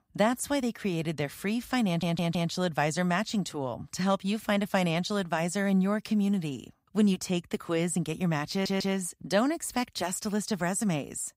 That's why they created their free financial advisor matching tool to help you find a financial advisor in your community. When you take the quiz and get your matches, don't expect just a list of resumes.